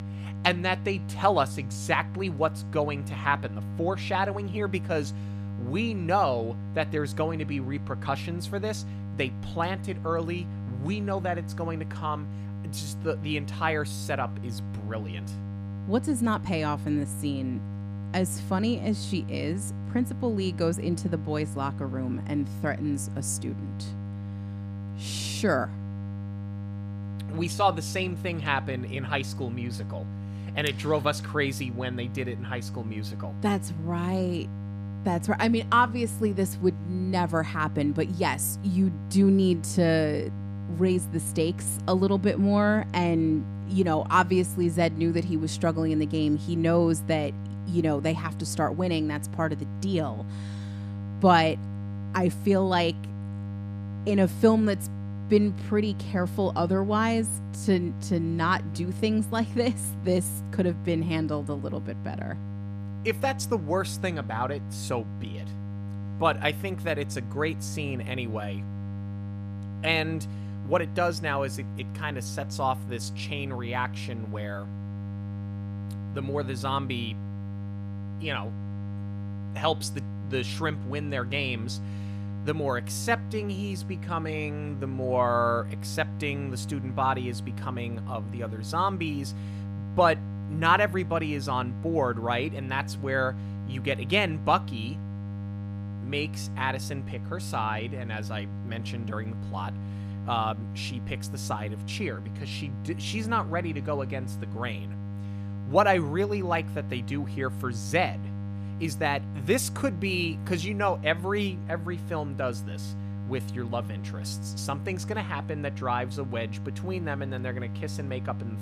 and that they tell us exactly what's going to happen. The foreshadowing here because we know that there's going to be repercussions for this. They planted early. We know that it's going to come. Just the the entire setup is brilliant. What does not pay off in this scene? As funny as she is, Principal Lee goes into the boys' locker room and threatens a student. Sure. We saw the same thing happen in High School Musical, and it drove us crazy when they did it in High School Musical. That's right. That's right. I mean, obviously, this would never happen, but yes, you do need to raise the stakes a little bit more. And, you know, obviously, Zed knew that he was struggling in the game. He knows that, you know, they have to start winning. That's part of the deal. But I feel like. In a film that's been pretty careful otherwise to to not do things like this, this could have been handled a little bit better. If that's the worst thing about it, so be it. But I think that it's a great scene anyway. And what it does now is it it kind of sets off this chain reaction where the more the zombie, you know, helps the, the shrimp win their games. The more accepting he's becoming, the more accepting the student body is becoming of the other zombies, but not everybody is on board, right? And that's where you get again. Bucky makes Addison pick her side, and as I mentioned during the plot, um, she picks the side of cheer because she d- she's not ready to go against the grain. What I really like that they do here for Zed is that this could be cuz you know every every film does this with your love interests. Something's going to happen that drives a wedge between them and then they're going to kiss and make up in the